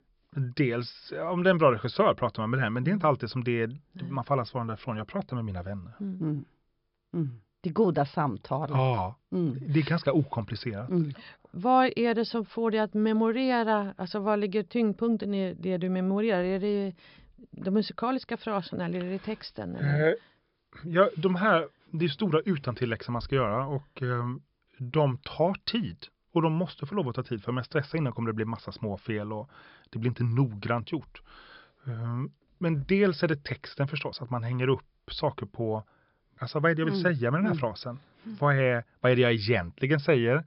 Dels om det är en bra regissör pratar man med den, men det är inte alltid som det är, man faller alla från Jag pratar med mina vänner. Mm. Mm. Det goda samtalet. Mm. Ja, det är ganska okomplicerat. Mm. Vad är det som får dig att memorera? Alltså vad ligger tyngdpunkten i det du memorerar? Är det de musikaliska fraserna eller är det texten? Ja, de här, det är stora som man ska göra och de tar tid. Och de måste få lov att ta tid, för om jag stressar innan kommer det bli massa småfel och det blir inte noggrant gjort. Men dels är det texten förstås, att man hänger upp saker på, alltså vad är det jag vill mm. säga med den här mm. frasen? Mm. Vad, är, vad är det jag egentligen säger?